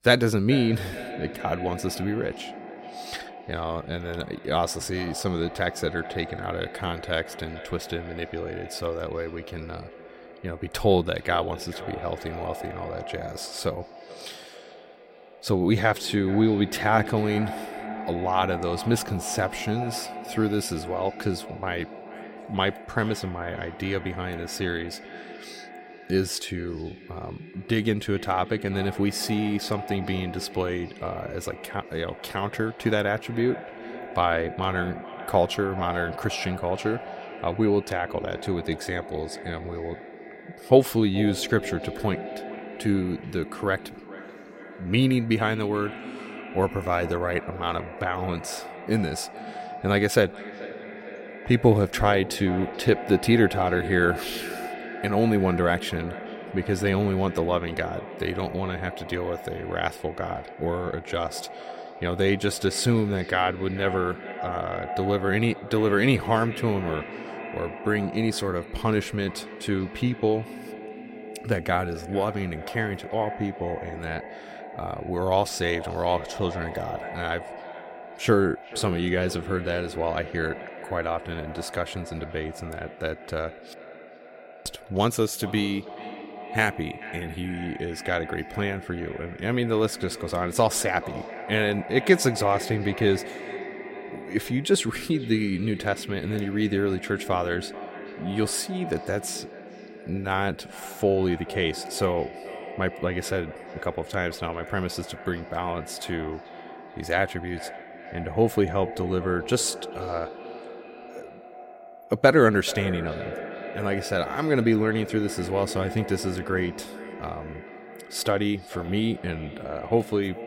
That doesn't mean that God wants us to be rich. You know, and then you also see some of the texts that are taken out of context and twisted and manipulated so that way we can uh, you know be told that God wants us to be healthy and wealthy and all that jazz. so so we have to we will be tackling a lot of those misconceptions through this as well because my my premise and my idea behind this series. Is to um, dig into a topic, and then if we see something being displayed uh, as like you know, counter to that attribute by modern culture, modern Christian culture, uh, we will tackle that too with the examples, and we will hopefully use scripture to point to the correct meaning behind the word or provide the right amount of balance in this. And like I said, people have tried to tip the teeter totter here in only one direction because they only want the loving God. They don't want to have to deal with a wrathful God or a just, you know, they just assume that God would never, uh, deliver any, deliver any harm to them or, or bring any sort of punishment to people that God is loving and caring to all people. And that, uh, we're all saved and we're all children of God. And I've I'm sure some of you guys have heard that as well. I hear it quite often in discussions and debates and that, that, uh, wants us to be happy and he has got a great plan for you. And I mean, the list just goes on. It's all sappy and it gets exhausting because if you just read the New Testament and then you read the early church fathers, you'll see that that's not fully the case. So my, like I said, a couple of times now, my premise is to bring balance to these attributes and to hopefully help deliver just uh, a better understanding of them. And like I said, I'm going to be learning through this as well. So I think this is a great um, study for me. And uh, hopefully